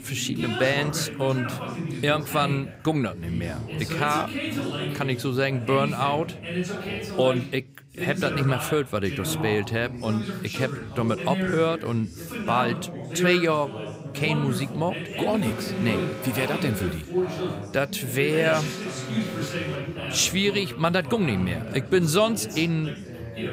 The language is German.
verschiedenen Bands und irgendwann ging das nicht mehr. Ich kam, kann ich so sagen, Burnout und ich. Hab das nicht mehr erfüllt, was ich das habe und ich hab damit abhört und bald zwei Jahre keine Musik mockt. Gar nichts. Nee. Wie wäre das denn für die? Das wär schwierig. Man, das ging nicht mehr. Ich bin sonst in